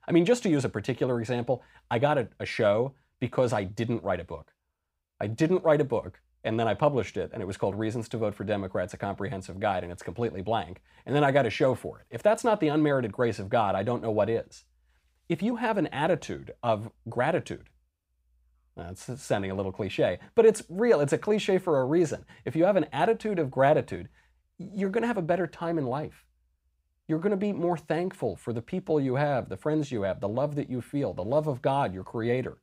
I mean, just to use a particular example, I got a, a show because I didn't write a book. I didn't write a book, and then I published it, and it was called Reasons to Vote for Democrats, a Comprehensive Guide, and it's completely blank. And then I got a show for it. If that's not the unmerited grace of God, I don't know what is. If you have an attitude of gratitude, that's sounding a little cliche, but it's real. It's a cliche for a reason. If you have an attitude of gratitude, you're going to have a better time in life. You're going to be more thankful for the people you have, the friends you have, the love that you feel, the love of God, your creator.